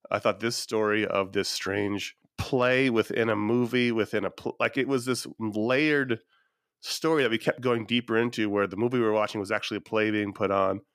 I thought this story of this strange play within a movie, within a pl- like it was this layered story that we kept going deeper into where the movie we were watching was actually a play being put on.